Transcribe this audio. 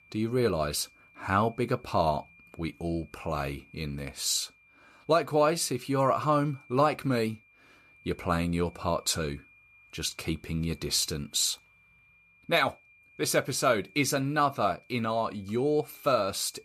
do you realise how big a part we all play in this. Likewise, if you're at home, like me, you're playing your part too just keeping your distance now this episode is another in our your first